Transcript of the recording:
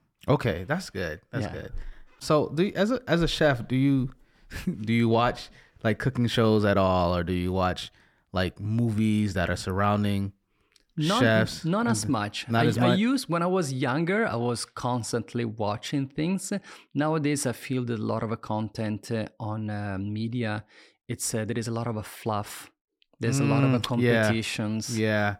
Okay, that's good. That's yeah. good. So, do you, as a as a chef, do you do you watch like cooking shows at all, or do you watch like movies that are surrounding? Not, used, not as much. Not I, I use when I was younger. I was constantly watching things. Nowadays, I feel that a lot of content on media, it's uh, there is a lot of a fluff. There's mm, a lot of competitions. Yeah,